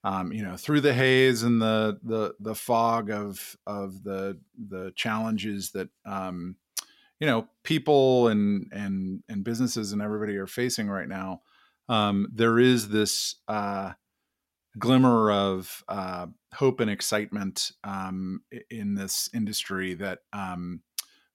Um, you know through the haze and the, the, the fog of, of the, the challenges that um, you know, people and, and, and businesses and everybody are facing right now um, there is this uh, glimmer of uh, hope and excitement um, in this industry that um,